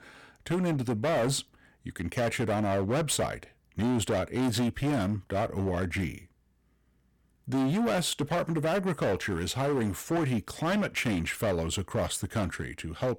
tune into the buzz. You can catch it on our website, news.azpm.org. The U.S. Department of Agriculture is hiring 40 climate change fellows across the country to